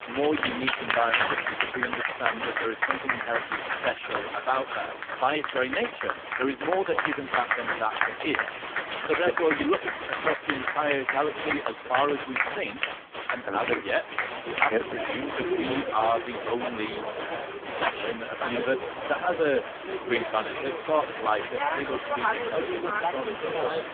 more unique environments because we understand that there is something inherently special about that by its very nature. There is more that yeah. isn't that than that that is. So, therefore, yeah. you look a- across the entire galaxy as far as we've seen. And as seen. of yet, we have yep. to presume that we are the only section of the universe that has a green planet, that's got life, that's able to be intelligent, and so on and so forth.